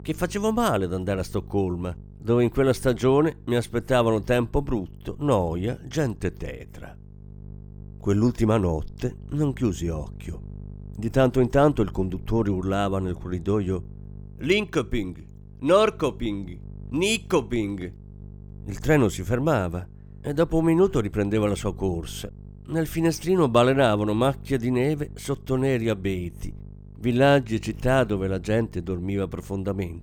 che facevo male ad andare a Stoccolma, dove in quella stagione mi aspettavano tempo brutto, noia, gente tetra. Quell'ultima notte non chiusi occhio. Di tanto in tanto il conduttore urlava nel corridoio: Linköping, Norköping, Nikköping! Il treno si fermava e, dopo un minuto, riprendeva la sua corsa. Nel finestrino balenavano macchie di neve sotto neri abeti. Villaggi e città dove la gente dormiva